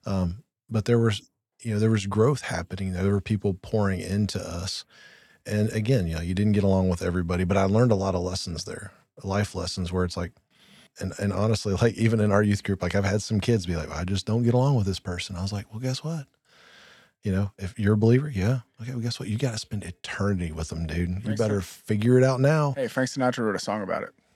but there was. You know there was growth happening. There were people pouring into us, and again, you know, you didn't get along with everybody. But I learned a lot of lessons there, life lessons. Where it's like, and and honestly, like even in our youth group, like I've had some kids be like, well, I just don't get along with this person. I was like, Well, guess what? You know, if you're a believer, yeah, okay. Well, guess what? You got to spend eternity with them, dude. You Frank better Sinatra. figure it out now. Hey, Frank Sinatra wrote a song about it.